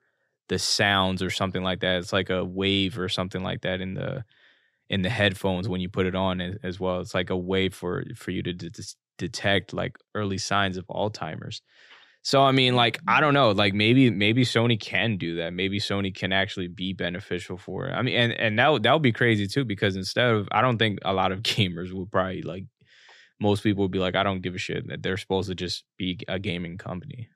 the sounds or something like that it's like a wave or something like that in the in the headphones when you put it on as well it's like a way for for you to, d- to detect like early signs of alzheimers so I mean, like, I don't know, like maybe maybe Sony can do that. Maybe Sony can actually be beneficial for it. I mean, and, and that would that would be crazy too, because instead of I don't think a lot of gamers will probably like most people would be like, I don't give a shit that they're supposed to just be a gaming company. It's